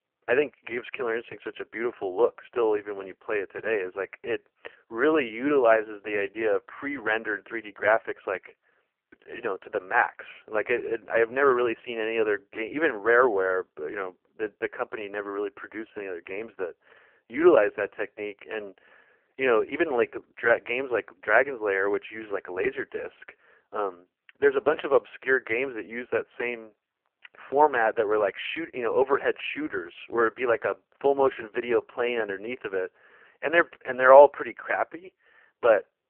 i think gives killer instinct such a beautiful look still even when you play it today is like it really utilizes the idea of pre-rendered 3D graphics like you know, to the max. Like, it, it. I have never really seen any other game, even Rareware. You know, the the company never really produced any other games that utilize that technique. And you know, even like dra- games like Dragon's Lair, which use like a laser disc. Um, there's a bunch of obscure games that use that same format that were like shoot. You know, overhead shooters where it'd be like a full motion video playing underneath of it, and they're and they're all pretty crappy, but.